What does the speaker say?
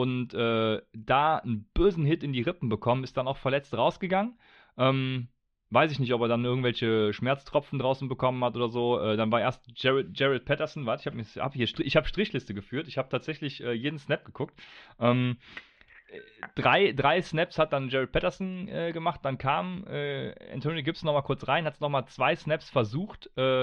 äh, da einen bösen hit in die rippen bekommen ist dann auch verletzt rausgegangen ähm, weiß ich nicht ob er dann irgendwelche schmerztropfen draußen bekommen hat oder so äh, dann war erst Jared, Jared patterson warte ich habe mich hab hier, ich habe strichliste geführt ich habe tatsächlich äh, jeden snap geguckt ähm, Drei, drei Snaps hat dann Jared Patterson äh, gemacht, dann kam Antonio äh, Gibson noch mal kurz rein, hat es noch mal zwei Snaps versucht, äh,